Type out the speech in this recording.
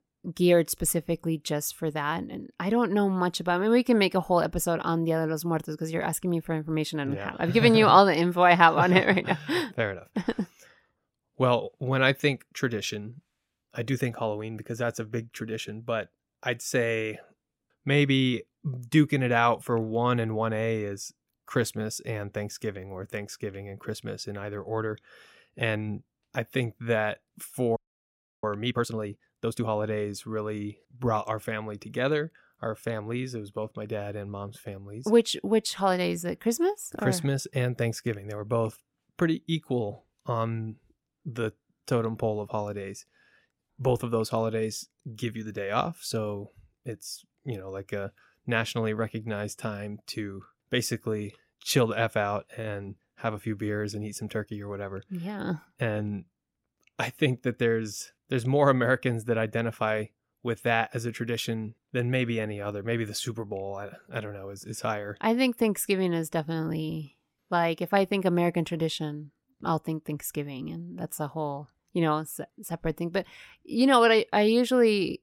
geared specifically just for that. And I don't know much about... Maybe we can make a whole episode on Dia de los Muertos because you're asking me for information I do yeah. I've given you all the info I have on it right now. Fair enough. well, when I think tradition, I do think Halloween because that's a big tradition. But I'd say maybe duking it out for 1 and 1A is... Christmas and Thanksgiving, or Thanksgiving and Christmas, in either order, and I think that for me personally, those two holidays really brought our family together. Our families—it was both my dad and mom's families. Which which holidays? Christmas, or? Christmas and Thanksgiving. They were both pretty equal on the totem pole of holidays. Both of those holidays give you the day off, so it's you know like a nationally recognized time to. Basically, chill the f out and have a few beers and eat some turkey or whatever. Yeah. And I think that there's there's more Americans that identify with that as a tradition than maybe any other. Maybe the Super Bowl. I I don't know. Is, is higher? I think Thanksgiving is definitely like if I think American tradition, I'll think Thanksgiving, and that's a whole you know se- separate thing. But you know what I I usually